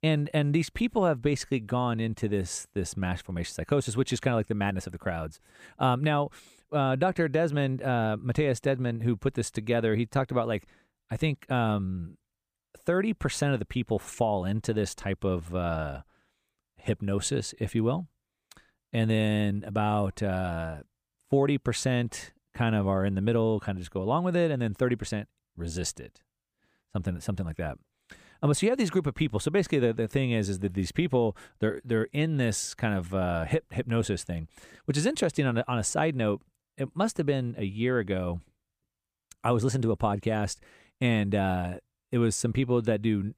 and and these people have basically gone into this this mass formation psychosis, which is kind of like the madness of the crowds. Um, now, uh, Dr. Desmond uh, Matthias Desmond, who put this together, he talked about like I think. Um, Thirty percent of the people fall into this type of uh, hypnosis, if you will, and then about forty uh, percent kind of are in the middle, kind of just go along with it, and then thirty percent resist it, something something like that. But um, so you have these group of people. So basically, the, the thing is, is that these people they're they're in this kind of uh, hip, hypnosis thing, which is interesting. On a, on a side note, it must have been a year ago, I was listening to a podcast and. Uh, it was some people that do